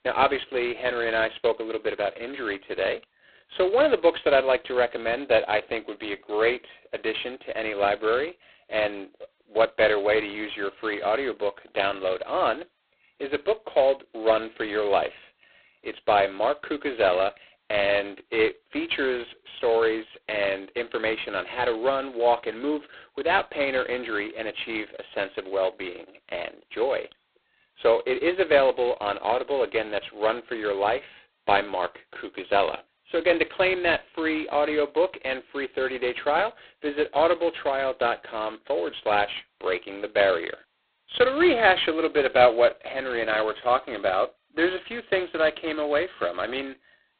Now, obviously, Henry and I spoke a little bit about injury today. So, one of the books that I'd like to recommend that I think would be a great addition to any library and what better way to use your free audiobook download on is a book called Run for Your Life. It's by Mark Kukazella, and it features stories and information on how to run, walk, and move without pain or injury and achieve a sense of well being and joy. So it is available on Audible. Again, that's Run for Your Life by Mark Cucuzella. So, again, to claim that free audiobook and free 30 day trial, visit audibletrial.com forward slash breaking the barrier. So, to rehash a little bit about what Henry and I were talking about, there's a few things that I came away from. I mean,